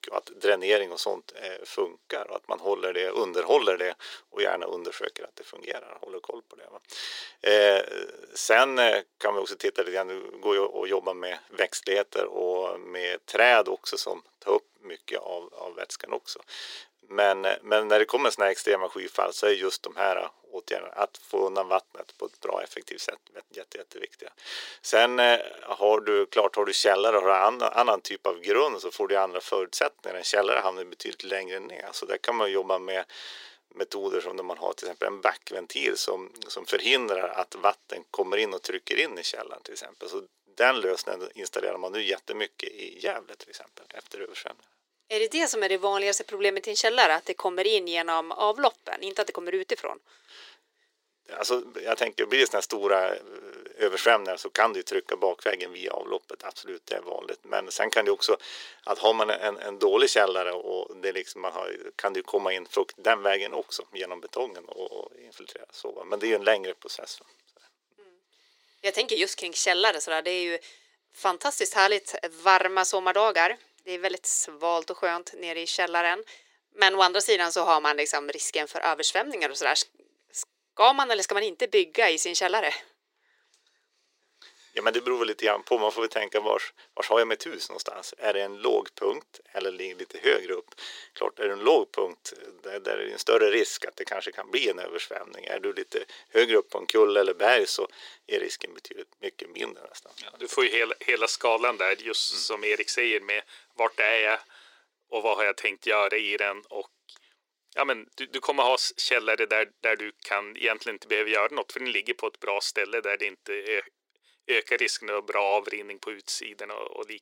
och att dränering och sånt eh, funkar och att man håller det, underhåller det och gärna undersöker att det fungerar och håller koll på det. Va? Eh, sen kan vi också titta lite grann, nu går att jobba med växtligheter och med träd också som tar upp mycket av, av vätskan också. Men, men när det kommer sådana här extrema skyfall så är just de här åtgärderna att få undan vattnet på ett bra effektivt sätt jätte, jätteviktiga. Sen har du, klart, har du källare och har du annan, annan typ av grund så får du andra förutsättningar. En källare hamnar betydligt längre ner. Så där kan man jobba med metoder som när man har till exempel en backventil som, som förhindrar att vatten kommer in och trycker in i källaren. Till exempel. Så den lösningen installerar man nu jättemycket i Gävle, till exempel efter översvämningar. Är det det som är det vanligaste problemet i en källare? Att det kommer in genom avloppen, inte att det kommer utifrån? Alltså, jag tänker, blir det sådana stora översvämningar så kan du ju trycka bakvägen via avloppet, absolut, det är vanligt. Men sen kan det också, att har man en, en dålig källare och det liksom man har, kan det ju komma in från den vägen också, genom betongen och, och infiltrera, så. men det är ju en längre process. Mm. Jag tänker just kring källare, så där. det är ju fantastiskt härligt varma sommardagar. Det är väldigt svalt och skönt nere i källaren. Men å andra sidan så har man liksom risken för översvämningar. Och så där. Ska man eller ska man inte bygga i sin källare? Ja, men det beror väl lite grann på. Man får väl tänka vars, vars har jag mitt hus någonstans? Är det en lågpunkt eller ligger lite högre upp? Klart, är det en lågpunkt där, där är det är en större risk att det kanske kan bli en översvämning? Är du lite högre upp på en kulle eller berg? så är risken betydligt mycket mindre. Nästan. Du får ju hela, hela skalan där just mm. som Erik säger med vart är jag? och vad har jag tänkt göra i den. Och, ja, men du, du kommer ha källare där, där du kan egentligen inte behöva göra något för den ligger på ett bra ställe där det inte är öka risken för bra avrinning på utsidan och